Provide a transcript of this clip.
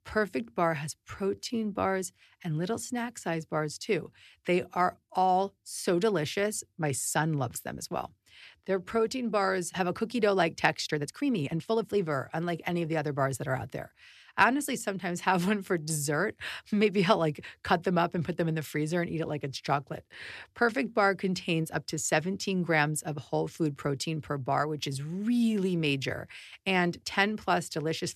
Perfect Bar has protein bars and little snack size bars, too. They are all so delicious. My son loves them as well. Their protein bars have a cookie dough like texture that's creamy and full of flavor, unlike any of the other bars that are out there honestly sometimes have one for dessert maybe i'll like cut them up and put them in the freezer and eat it like it's chocolate perfect bar contains up to 17 grams of whole food protein per bar which is really major and 10 plus delicious